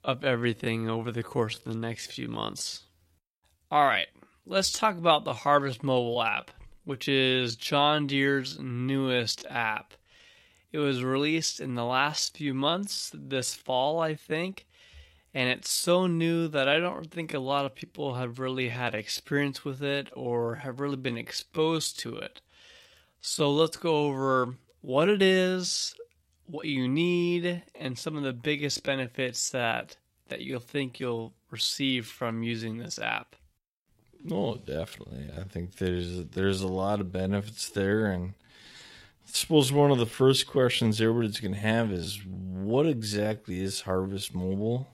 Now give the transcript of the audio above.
of everything over the course of the next few months. All right, let's talk about the Harvest Mobile app, which is John Deere's newest app. It was released in the last few months, this fall, I think, and it's so new that I don't think a lot of people have really had experience with it or have really been exposed to it. So let's go over what it is. What you need, and some of the biggest benefits that, that you'll think you'll receive from using this app. Oh, definitely. I think there's, there's a lot of benefits there. And I suppose one of the first questions everybody's going to have is what exactly is Harvest Mobile?